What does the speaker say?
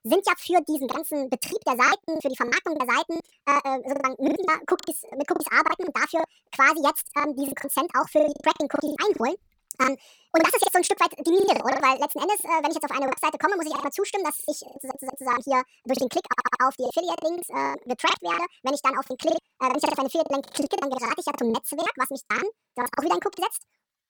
sind ja für diesen ganzen Betrieb der Seiten, für die Vermarktung der Seiten. Äh, sozusagen müssen ja Cookies mit Cookies arbeiten und dafür quasi jetzt ähm, diesen Consent auch für die Tracking-Cookies einholen. Ähm, und das ist jetzt so ein Stück weit die Misere, oder? Weil letzten Endes, äh, wenn ich jetzt auf eine Webseite komme, muss ich erstmal zustimmen, dass ich sozusagen hier durch den Klick auf die Affiliate-Links ähm, getrackt werde. Wenn ich dann auf den Klick wenn ich dann auf eine Field link klicke dann gerate ich ja zum netzwerk was mich dann was auch wieder ein cookie setzt